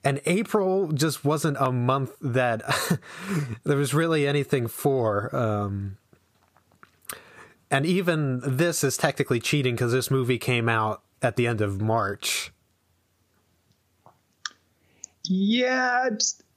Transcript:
and April just wasn't a month that there was really anything for. Um And even this is technically cheating because this movie came out at the end of March. Yeah,